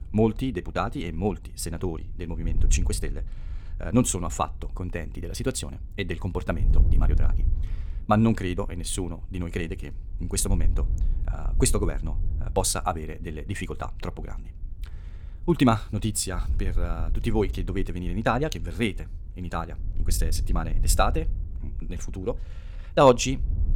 molti deputati e molti senatori del Movimento 5 Stelle eh, non sono affatto contenti della situazione e del comportamento di Mario Draghi. Ma non credo e nessuno di noi crede che in questo momento eh, questo governo possa avere delle difficoltà troppo grandi. Ultima notizia per tutti voi che dovete venire in Italia, che verrete in Italia in queste settimane d'estate, nel futuro, da oggi,